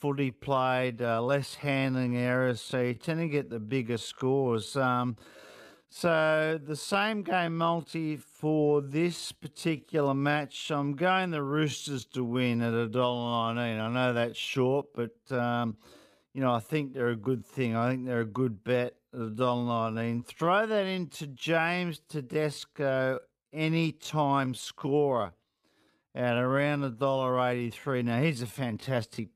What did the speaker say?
played, uh, less handling errors, so you tend to get the bigger scores. Um, so the same game multi for this particular match. I'm going the Roosters to win at a $1.19. I know that's short, but um, you know I think they're a good thing. I think they're a good bet at $1.19. Throw that into James Tedesco, any time scorer, at around $1.83. Now, he's a fantastic